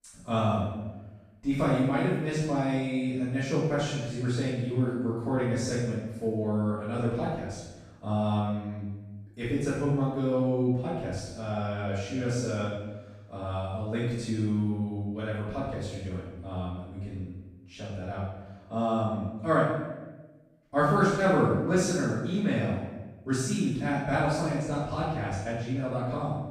DeFi, you might have missed my initial question because you were saying you were recording a segment for another podcast. Um, if it's a Pokemon Go podcast, uh, shoot us a uh, a link to whatever podcast you're doing um, and we can shout that out. Um, all right. Our first ever listener email received at battlescience.podcast at gmail.com.